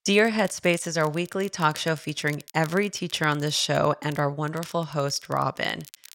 Dear Headspace is our weekly talk show featuring every teacher on this show and our wonderful host, Robin.